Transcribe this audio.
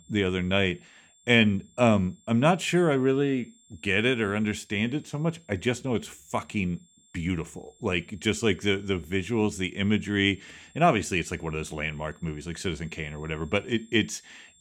the other night and um, I'm not sure I really get it or understand it so much. I just know it's fucking. Beautiful, like just like the the visuals, the imagery, and obviously it's like one of those landmark movies, like Citizen Kane or whatever. But it, it's